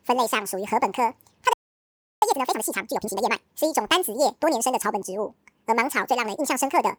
分类上属于禾本科。它的叶子呢，非常的细长，具有平行的叶脉，是一种单子叶多年生的草本植物。而芒草最让人印象深刻的